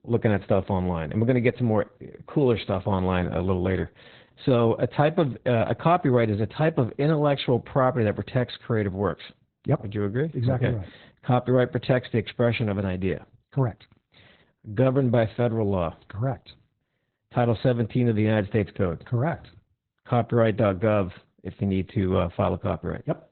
looking at stuff online, and we're going to get to more uh, cooler stuff online a little later. So, a type of uh, a copyright is a type of intellectual property that protects creative works. Yep. Would you agree? Exactly okay. right. Copyright protects the expression of an idea. Correct. Governed by federal law. Correct. Title Seventeen of the United States Code. Correct. Copyright.gov if you need to uh, file a copyright. Yep.